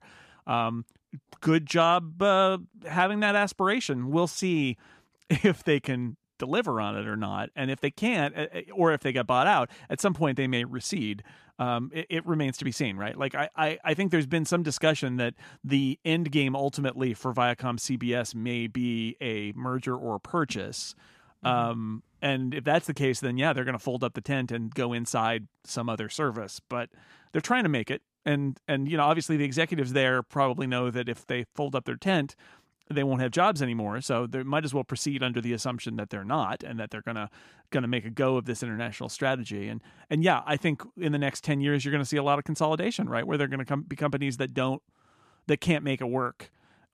um good job uh, having that aspiration we'll see if they can deliver on it or not and if they can't or if they get bought out at some point they may recede um, it, it remains to be seen right like I, I I think there's been some discussion that the end game ultimately for Viacom CBS may be a merger or a purchase mm-hmm. um, and if that's the case then yeah, they're gonna fold up the tent and go inside some other service but they're trying to make it and and you know obviously the executives there probably know that if they fold up their tent, they won't have jobs anymore so they might as well proceed under the assumption that they're not and that they're going to going to make a go of this international strategy and and yeah i think in the next 10 years you're going to see a lot of consolidation right where they're going to come be companies that don't that can't make a work